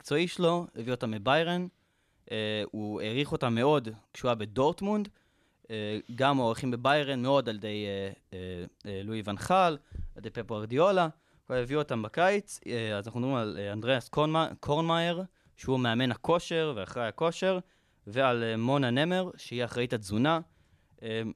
שלו, הביא אותם מביירן. הוא העריך אותם מאוד כשהוא היה בדורטמונד. גם עורכים בביירן מאוד על ידי לואי ונחל, על ידי פפו ארדיולה, כבר הביאו אותם בקיץ, אז אנחנו מדברים על אנדריאס קורנמאייר, שהוא מאמן הכושר ואחראי הכושר, ועל מונה נמר, שהיא אחראית התזונה.